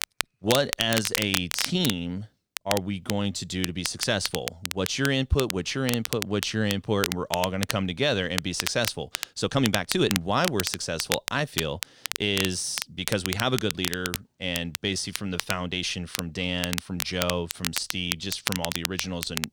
as a team, are we going to do to be successful? What's your input? What's your input? What's your input? And we're all going to come together and be successful. So coming back to it, and why we're successful, I feel is because we have a good leader, and basically from the foundation from Dan, from Joe, from Steve, just from all the originals, and